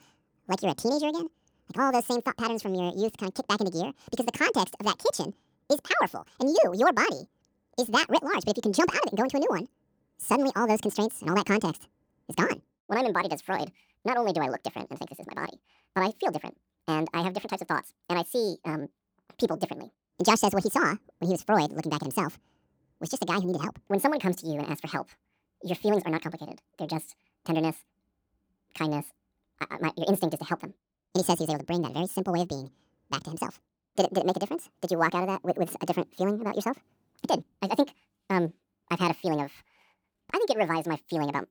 like you're a teenager again. Like all those same thought patterns from your youth kind of kick back into gear because the context of that kitchen is powerful. And you, your body, is that writ large. But if you can jump out of it and go into a new one, suddenly all those constraints and all that context is gone. When I'm embodied as Freud, not only do I look different and think this is my body, but I feel different, and I have different types of thoughts, and I see um, people differently. And Josh says what he saw when he was Freud looking back at himself, was just a guy who needed help. When someone comes to you and asks for help, your feelings are not complicated. they're just tenderness, kindness. I, my, your instinct is to help them, and he says he was able to bring that very simple way of being back to himself. Did it did it make a difference? Did you walk out of that with with a different feeling about yourself? It did. I, I think um, I've had a feeling of. I think it revised my feeling about